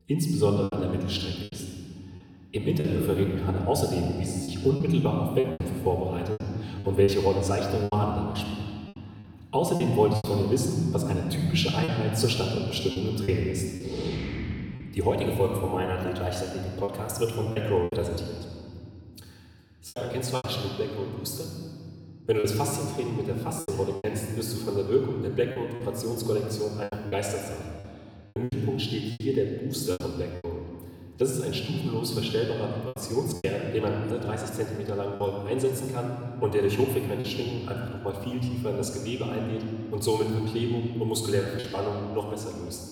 insbesondere an der Mittelstrecke ist. Im Interview verrät mir Hannah außerdem, wie sie sich unmittelbar auf Wettkämpfe vorbereitet und welche Rolle seichte Romane dabei spielen. Außerdem wollte ich von ihr wissen, was eine typische Einheit zur Standortbestimmung im Training ist. Die heutige Folge von Mein Athlet, Leichtathletik Podcast wird von Blackroll präsentiert. Sag mal, kennst du eigentlich schon den Blackroll Booster? Wenn du das Faszientraining mit der Faszienrolle kennst, wirst du von der Wirkung der Blackroll Vibrationskollektion einfach begeistert sein. Im Mittelpunkt steht hier der Booster von Blackroll. Das ist ein stufenlos verstellbarer Vibrationskern, den man in alle 30 cm langen Rollen einsetzen kann und der durch hochfrequente Schwingungen einfach nochmal viel tiefer in das Gewebe eingeht und somit Verklebung und muskuläre Verspannung noch besser löst.